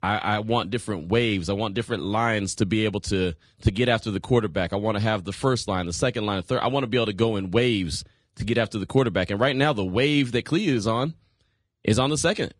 I, I want different waves. I want different lines to be able to to get after the quarterback. I want to have the first line, the second line, the third. I want to be able to go in waves to get after the quarterback. And right now the wave that Klee is on is on the second